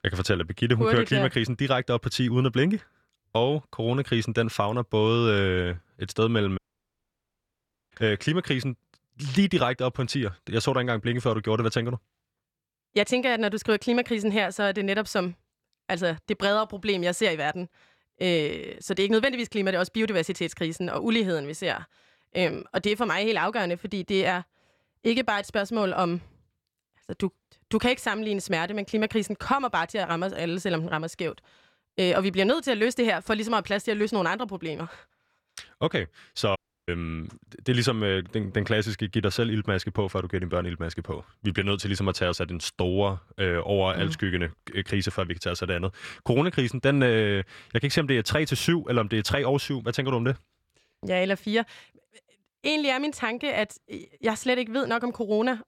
Jeg kan fortælle, at Birgitte hun kører der. klimakrisen direkte op på 10 uden at blinke, og coronakrisen, den favner både uh, et sted mellem Uh, klimakrisen Lige direkte op på en tier. Jeg så dig engang blinke før du gjorde det. Hvad tænker du? Jeg tænker, at når du skriver klimakrisen her, så er det netop som altså det bredere problem jeg ser i verden. Øh, så det er ikke nødvendigvis klima, det er også biodiversitetskrisen og uligheden vi ser. Øh, og det er for mig helt afgørende, fordi det er ikke bare et spørgsmål om altså du du kan ikke sammenligne smerte, men klimakrisen kommer bare til at ramme os alle, selvom den rammer skævt. Øh, og vi bliver nødt til at løse det her for ligesom at have plads til at løse nogle andre problemer. Okay. Så øhm, det er ligesom øh, den, den klassiske Giv dig selv ildmaske på, før du giver dine børn ildmaske på. Vi bliver nødt til ligesom, at tage os af den store øh, overalskyggende krise, før vi kan tage os af det andet. Coronakrisen, den. Øh, jeg kan ikke se, om det er 3-7, eller om det er 3 over 7. Hvad tænker du om det? Ja, eller 4. Egentlig er min tanke, at jeg slet ikke ved nok om corona.